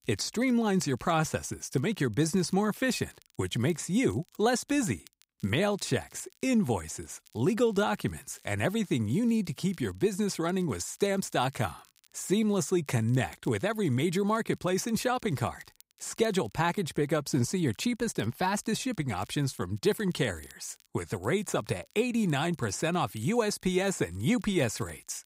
It streamlines your processes to make your business more efficient, which makes you less busy. Mail checks, invoices, legal documents, and everything you need to keep your business running with Stamps.com seamlessly connect with every major marketplace and shopping cart. Schedule package pickups and see your cheapest and fastest shipping options from different carriers. With rates up to 89% off USPS and UPS rates.